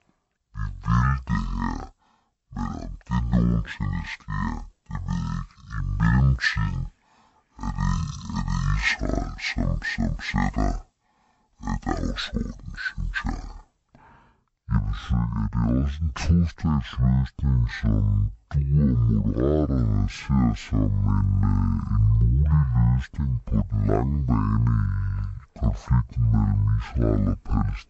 vi vil det her, men om det nogensinde sker, det ved jeg ikke. I mellemtiden, er det, er det Israel, som, som sætter dagsordenen, synes jeg. Jeg besøger, det er det også en to som du og Moderaterne ser som en, en mulig løsning på den lange bane i konflikten mellem Israel og